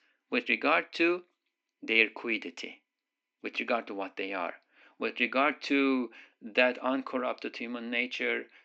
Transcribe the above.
with regard to their quiddity with regard to what they are with regard to that uncorrupted human nature